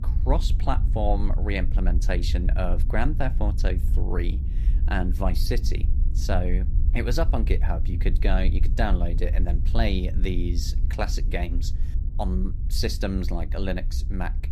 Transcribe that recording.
Cross platform re implementation of Grand Theft Auto 3 and Vice City. So it was up on GitHub. You could go, you could download it and then play these classic games on systems like Linux, Mac,